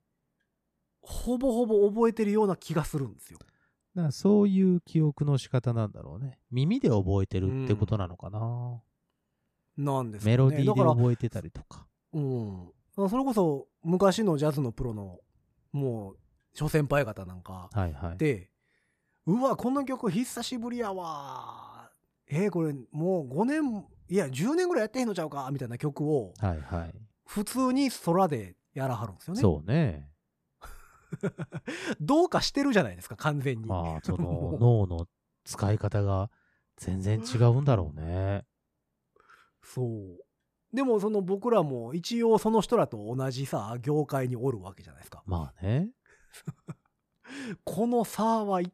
ほぼほぼ覚えてるような気がするんですよそういう記憶の仕方なんだろうね耳で覚えてるってことなのかな,、うんなね、メロディーで覚えてたりとか,かうんそれこそ昔のジャズのプロのもう諸先輩方なんかではい、はい、うわこの曲久しぶりやわえー、これもう5年いや10年ぐらいやってへんのちゃうかみたいな曲を普通に空でやらはるんですよね、はいはい、そうね どうかしてるじゃないですか完全に、まあ、その脳の使い方が全然違うんだろうね そうでもその僕らも一応その人らと同じさ業界におるわけじゃないですかまあね この差は一